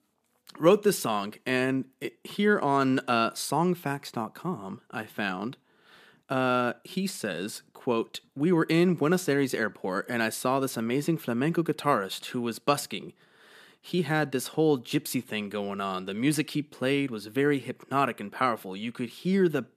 wrote this song, and it, here on uh, songfacts.com, I found, uh, he says, quote, we were in Buenos Aires airport, and I saw this amazing flamenco guitarist who was busking, he had this whole gypsy thing going on. The music he played was very hypnotic and powerful. You could hear the